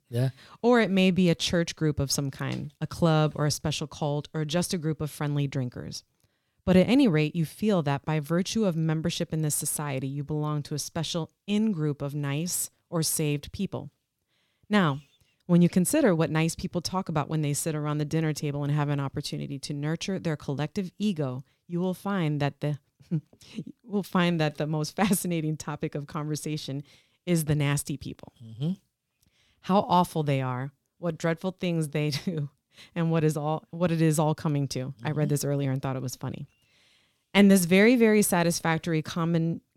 Yeah. Or it may be a church group of some kind, a club or a special cult, or just a group of friendly drinkers. But at any rate, you feel that by virtue of membership in this society, you belong to a special in group of nice or saved people. Now, when you consider what nice people talk about when they sit around the dinner table and have an opportunity to nurture their collective ego, you will find that the. we'll find that the most fascinating topic of conversation is the nasty people. Mm-hmm. How awful they are, what dreadful things they do, and what is all what it is all coming to. Mm-hmm. I read this earlier and thought it was funny. And this very very satisfactory common